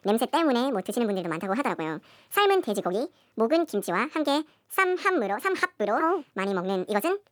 냄새 때문에 뭐 드시는 분들도 많다고 하더라고요. 삶은 돼지고기, 목은 김치와 함께 쌈함으로쌈합으로 많이 먹는 이것은